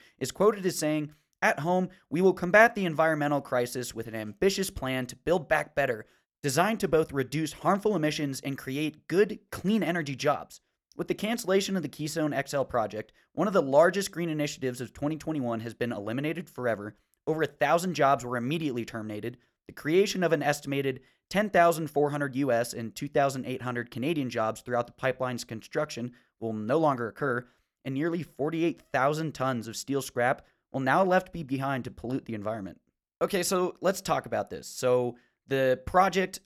is quoted as saying At home, we will combat the environmental crisis with an ambitious plan to build back better, designed to both reduce harmful emissions and create good, clean energy jobs. With the cancellation of the Keystone XL project, one of the largest green initiatives of 2021 has been eliminated forever over 1000 jobs were immediately terminated the creation of an estimated 10400 US and 2800 Canadian jobs throughout the pipelines construction will no longer occur and nearly 48000 tons of steel scrap will now left be behind to pollute the environment okay so let's talk about this so the project